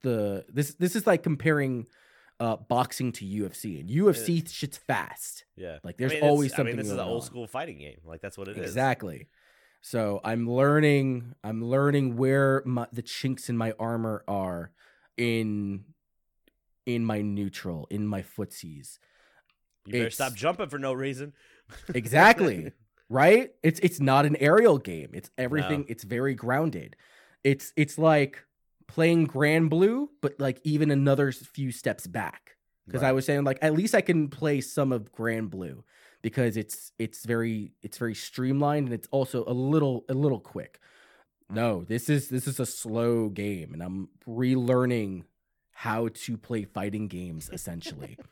the this this is like comparing uh, boxing to UFC and UFC shits fast. Yeah, like there's I mean, always something. I mean, this going is an old on. school fighting game. Like that's what it exactly. is. Exactly. So I'm learning. I'm learning where my, the chinks in my armor are, in, in my neutral, in my footsies. You better it's, stop jumping for no reason. Exactly. right. It's it's not an aerial game. It's everything. No. It's very grounded. It's it's like playing grand blue but like even another few steps back cuz right. i was saying like at least i can play some of grand blue because it's it's very it's very streamlined and it's also a little a little quick no this is this is a slow game and i'm relearning how to play fighting games essentially